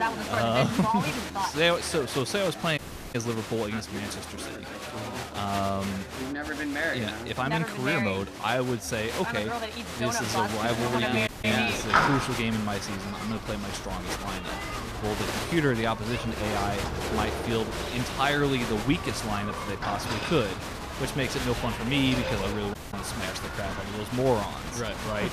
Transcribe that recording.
Um, So, so so say I was playing as Liverpool against Manchester City. Mm -hmm. Um, Yeah, if I'm in career mode, I would say okay this is a rivalry game this is a crucial game in my season I'm gonna play my strongest lineup well the computer the opposition AI might field entirely the weakest lineup that they possibly could which makes it no fun for me because I really want to smash the crap out of those morons right